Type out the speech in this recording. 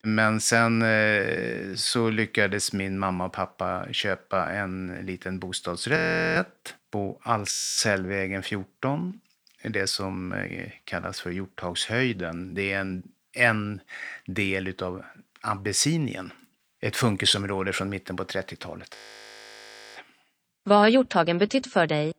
Men sen så lyckades min mamma och pappa köpa en liten bostadsrätt på Ahlsellvägen 14. Det som kallas för Jordtagshöjden. Det är en, en del av Abessinien. Ett funkisområde från mitten på 30-talet. Vad har Jordtagen betytt för dig?